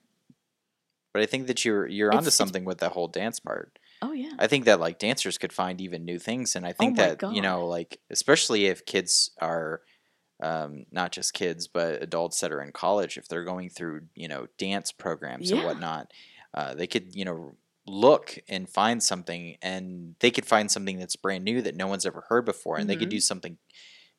but i think that you're you're onto something with that whole dance part Oh, yeah. I think that like dancers could find even new things. And I think oh, that, God. you know, like especially if kids are um, not just kids, but adults that are in college, if they're going through, you know, dance programs yeah. and whatnot, uh, they could, you know, look and find something and they could find something that's brand new that no one's ever heard before and mm-hmm. they could do something